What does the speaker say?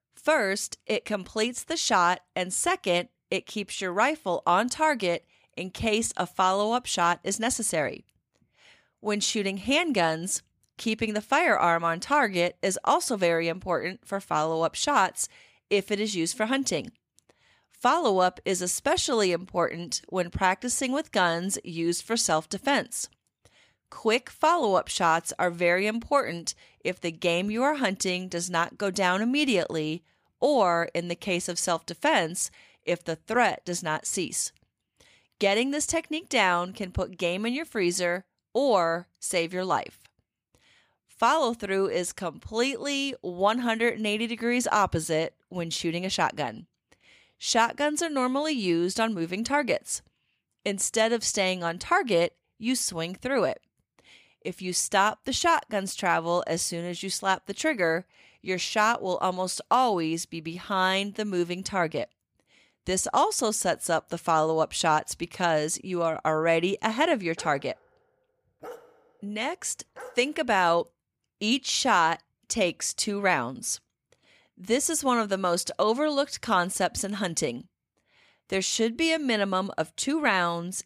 First, it completes the shot, and second, it keeps your rifle on target in case a follow up shot is necessary. When shooting handguns, keeping the firearm on target is also very important for follow up shots if it is used for hunting. Follow up is especially important when practicing with guns used for self defense. Quick follow up shots are very important if the game you are hunting does not go down immediately, or in the case of self defense, if the threat does not cease. Getting this technique down can put game in your freezer or save your life. Follow through is completely 180 degrees opposite when shooting a shotgun. Shotguns are normally used on moving targets. Instead of staying on target, you swing through it. If you stop the shotgun's travel as soon as you slap the trigger, your shot will almost always be behind the moving target. This also sets up the follow up shots because you are already ahead of your target. Next, think about each shot takes two rounds. This is one of the most overlooked concepts in hunting. There should be a minimum of two rounds